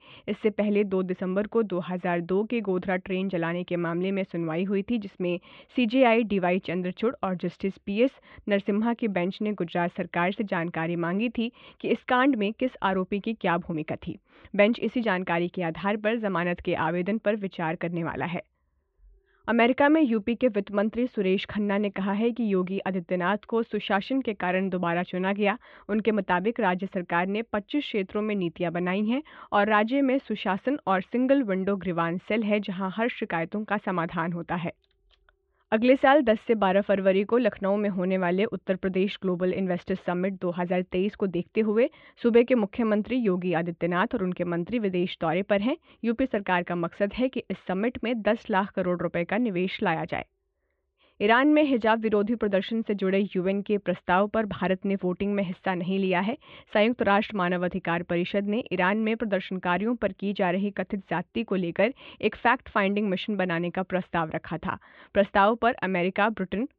इससे पहले 2 दिसंबर को 2002 के गोधरा ट्रेन जलाने के मामले में सुनवाई हुई थी जिसमें सीजेआई डीवाई चंद्रचूड़ और जस्टिस पी.एस. नरसिम्हा के बेंच ने गुजरात सरकार से जानकारी मांगी थी कि इस कांड में किस आरोपी की क्या भूमिका थी बेंच इसी जानकारी के आधार पर ज़मानत के आवेदन पर विचार करने वाला है अमेरिका में यूपी के वित्त मंत्री सुरेश खन्ना ने कहा है कि योगी आदित्यनाथ को सुशासन के कारण दोबारा चुना गया उनके मुताबिक राज्य सरकार ने 25 क्षेत्रों में नीतियां बनाई हैं और राज्य में सुशासन और सिंगल विंडो ग्रिवान सेल है जहां हर शिकायतों का समाधान होता है अगले साल 10 से 12 फरवरी को लखनऊ में होने वाले Uttar Pradesh global investors summit 2023 को देखते हुए सूबे के मुख्यमंत्री योगी आदित्यनाथ और उनके मंत्री विदेश दौरे पर हैं यूपी सरकार का मकसद है कि इस समिट में 10 लाख करोड़ रुपए का निवेश लाया जाए ईरान में हिजाब विरोधी प्रदर्शन से जुड़े यूएन के प्रस्ताव पर भारत ने वोटिंग में हिस्सा नहीं लिया है संयुक्त राष्ट्र मानवाधिकार परिषद ने ईरान में प्रदर्शनकारियों पर की जा रही कथित जाति को लेकर एक फैक्ट फाइंडिंग मिशन बनाने का प्रस्ताव रखा था प्रस्ताव पर अमेरिका ब्रिटेन